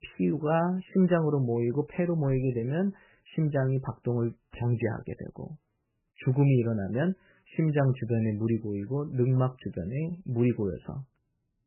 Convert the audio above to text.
피우가 심장으로 모이고 폐로 모이게 되면 심장이 박동을 정지하게 되고 죽음이 일어나면 심장 주변에 물이 고이고 늑막 주변에 물이 고여서